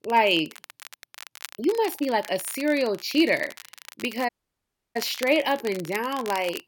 like you must be like a serial cheater because straight up and down